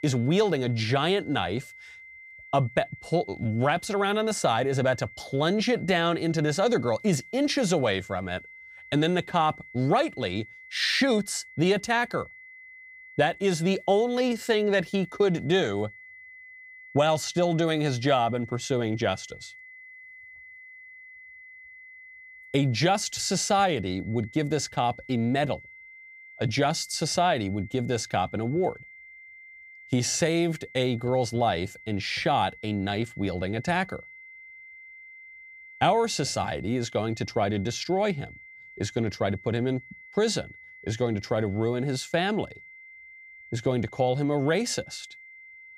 is wielding a giant knife a be, pull, wraps it around on the side is about to plunge it down into this other girl is inches away from it and then the cop rightly shoots the attacker that is the only thing that he could do while still doing his job and pursuing justice. A just society would give this cop a medal. A just society would give this cop an award. He saved a girl's life and shot a knife wielding attacker. Our society is going to try to destroy him, is going to try to put him in prison, is going to try to ruin his family is going to call him a racist